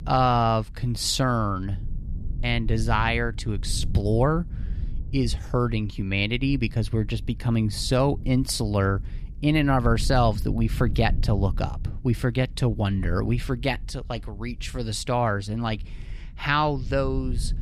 of concern and desire to explore is hurting humanity because we're just becoming so insular in and of ourselves that we forget to look up, we forget to wonder, we forget to like reach for the stars and like how those.